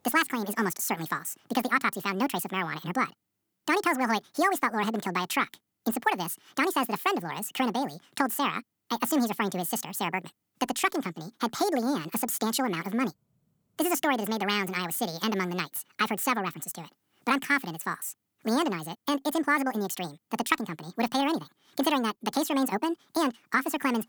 This last claim is almost certainly false, because the autopsy found no trace of marijuana in her blood. Donnie tells Wilhoyt he always thought Laura had been killed by a truck. In support of this, Donnie says that a friend of Laura's, Corinna Bailey, told Sarah I assume he's referring to his sister, Sarah Bergman that the trucking company had paid Leanne a substantial amount of money. This is a story that has made the rounds in Iowa City and among the knights. I've heard several references to it. But I'm confident it's false. Leanne denies it, and it's implausible in the extreme that the trucking company would have paid her anything, considering that the case remains open, and Officer Clemens